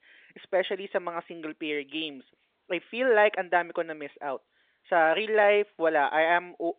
especially sa mga single-player games. I feel like ang dami ko na miss out. Sa real life wala. I am